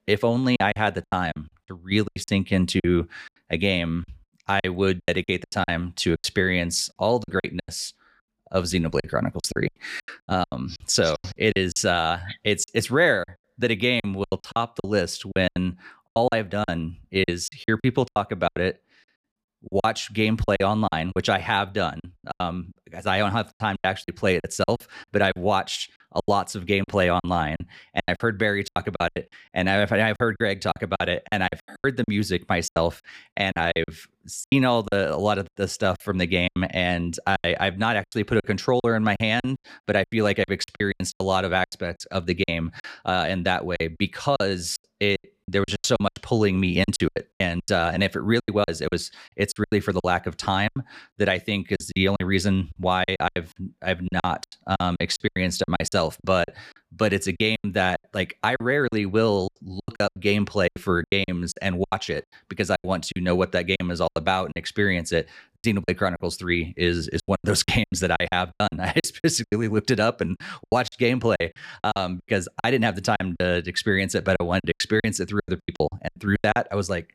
if only I had the time to really sink into a game, I would dedicate the time to experience all the greatness. Of Xenoblade Chronicles 3, um, so it is uh, it's it's rare that a game will top the list when all I've done is hear people talk about it, watch gameplay online, which I have done, um, because I don't have the time to actually play it itself, but I've watched. A lots of gameplay online and I've heard barry talk about it and i've heard greg talk about it and i've heard the music myself and i've seen all the a lot of the stuff from the game and i i've not actually put a controller in my hand but i feel like I've experienced a lot of aspects of the game uh, in that way because it there was just so much pulling me into it and uh, and if it really was it was it's really for the lack of time that i think is the only reason why i've I've not um, experienced it myself but but it's a game that like I rarely will look up gameplay for games and watch it because I want to know what that game is all about and experience it. Xenoblade Chronicles Three is is one of those games that I have done. I specifically looked it up and watched gameplay um, because I didn't have the time to, to experience it, but I wanted to experience it through other people. And through that, I was like,